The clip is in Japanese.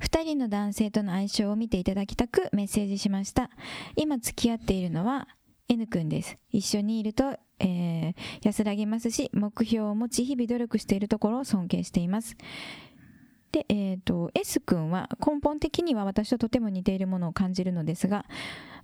人の男性との相性を見ていただきたくメッセージしました今付き合っているのは N 君です一緒にいると、えー、安らげますし目標を持ち日々努力しているところを尊敬していますで、えー、と S 君は根本的には私と,ととても似ているものを感じるのですが